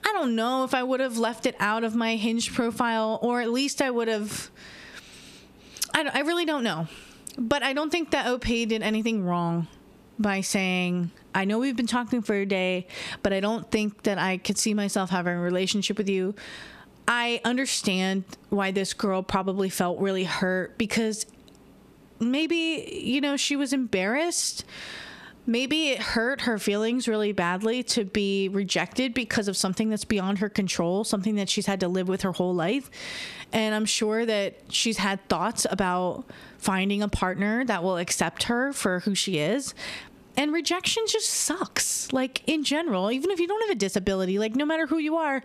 I don't know if I would have left it out of my hinge profile, or at least I would have. I, I really don't know. But I don't think that OP did anything wrong by saying. I know we've been talking for a day, but I don't think that I could see myself having a relationship with you. I understand why this girl probably felt really hurt because maybe, you know, she was embarrassed. Maybe it hurt her feelings really badly to be rejected because of something that's beyond her control, something that she's had to live with her whole life. And I'm sure that she's had thoughts about finding a partner that will accept her for who she is. And rejection just sucks. Like in general, even if you don't have a disability, like no matter who you are,